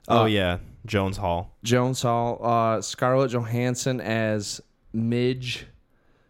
Oh uh, yeah, Jones Hall. Jones Hall. Uh, Scarlett Johansson as Midge.